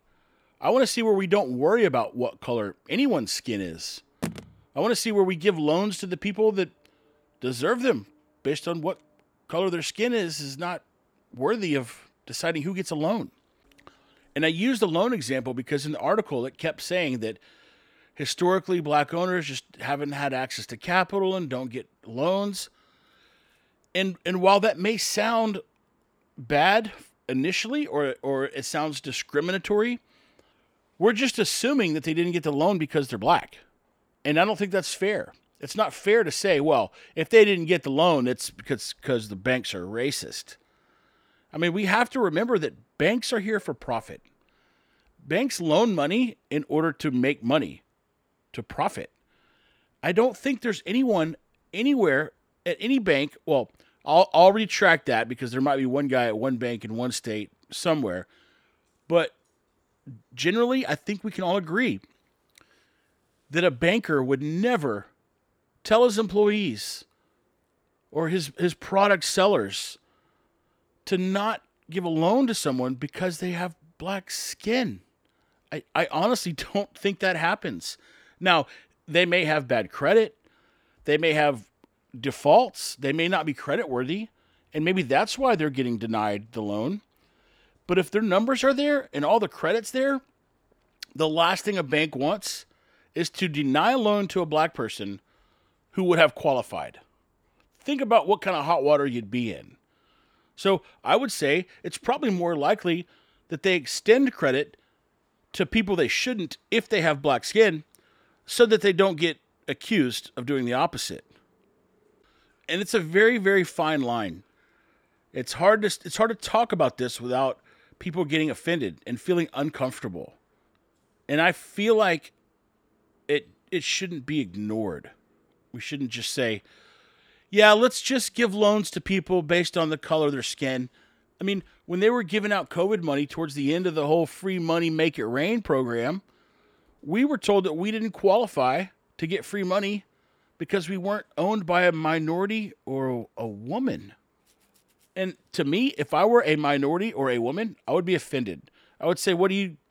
i want to see where we don't worry about what color anyone's skin is i want to see where we give loans to the people that deserve them based on what color their skin is is not worthy of deciding who gets a loan and i used the loan example because in the article it kept saying that Historically, black owners just haven't had access to capital and don't get loans. And, and while that may sound bad initially or, or it sounds discriminatory, we're just assuming that they didn't get the loan because they're black. And I don't think that's fair. It's not fair to say, well, if they didn't get the loan, it's because the banks are racist. I mean, we have to remember that banks are here for profit, banks loan money in order to make money. To profit. I don't think there's anyone anywhere at any bank. Well, I'll, I'll retract that because there might be one guy at one bank in one state somewhere, but generally, I think we can all agree that a banker would never tell his employees or his, his product sellers to not give a loan to someone because they have black skin. I, I honestly don't think that happens now they may have bad credit they may have defaults they may not be credit worthy and maybe that's why they're getting denied the loan but if their numbers are there and all the credits there the last thing a bank wants is to deny a loan to a black person who would have qualified think about what kind of hot water you'd be in so i would say it's probably more likely that they extend credit to people they shouldn't if they have black skin so that they don't get accused of doing the opposite. And it's a very very fine line. It's hard to it's hard to talk about this without people getting offended and feeling uncomfortable. And I feel like it it shouldn't be ignored. We shouldn't just say, "Yeah, let's just give loans to people based on the color of their skin." I mean, when they were giving out COVID money towards the end of the whole free money make it rain program, we were told that we didn't qualify to get free money because we weren't owned by a minority or a woman. And to me, if I were a minority or a woman, I would be offended. I would say, What do you